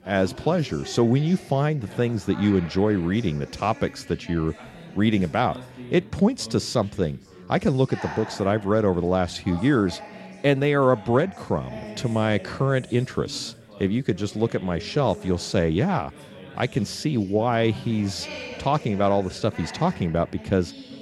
as pleasure. So, when you find the things that you enjoy reading, the topics that you're reading about, it points to something. I can look at the books that I've read over the last few years, and they are a breadcrumb to my current interests if you could just look at my shelf you'll say yeah i can see why he's talking about all the stuff he's talking about because